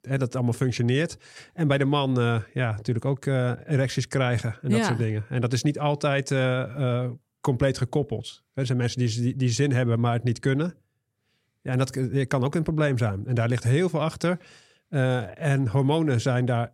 He, dat het allemaal functioneert. En bij de man uh, ja, natuurlijk ook uh, erecties krijgen en dat ja. soort dingen. En dat is niet altijd uh, uh, compleet gekoppeld. Er He, zijn mensen die, z- die zin hebben, maar het niet kunnen. Ja, en dat kan ook een probleem zijn. En daar ligt heel veel achter. Uh, en hormonen zijn daar